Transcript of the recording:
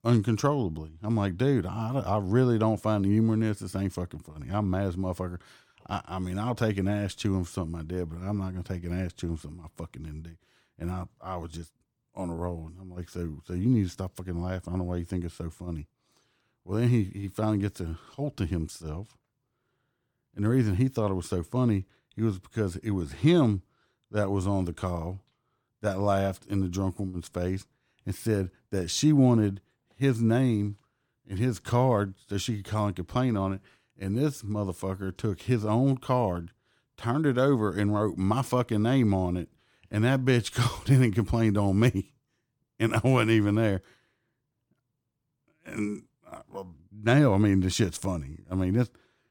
Uncontrollably. I'm like, dude, I, I really don't find the humor in this. This ain't fucking funny. I'm mad as a motherfucker. I, I mean, I'll take an ass to him for something I did, but I'm not going to take an ass to him for something I fucking didn't And I I was just on a roll. And I'm like, so so you need to stop fucking laughing. I don't know why you think it's so funny. Well, then he, he finally gets a hold to himself. And the reason he thought it was so funny, he was because it was him that was on the call that laughed in the drunk woman's face and said that she wanted his name and his card that so she could call and complain on it and this motherfucker took his own card turned it over and wrote my fucking name on it and that bitch called in and complained on me and i wasn't even there and well now i mean this shit's funny i mean this